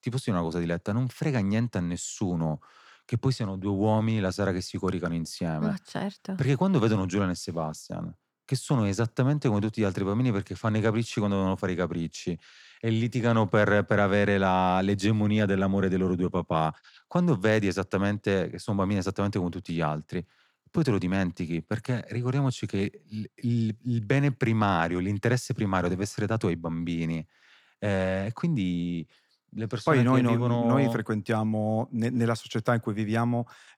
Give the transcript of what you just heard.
ti posso dire una cosa diletta, non frega niente a nessuno che poi siano due uomini la sera che si coricano insieme. Ma oh, certo. Perché quando vedono Julian e Sebastian, che sono esattamente come tutti gli altri bambini perché fanno i capricci quando devono fare i capricci. E litigano per, per avere la, l'egemonia dell'amore dei loro due papà. Quando vedi esattamente che sono bambini esattamente come tutti gli altri, poi te lo dimentichi. Perché ricordiamoci che il, il, il bene primario, l'interesse primario, deve essere dato ai bambini. E eh, quindi le persone poi poi che noi, vivono... no, noi frequentiamo ne, nella società in cui viviamo,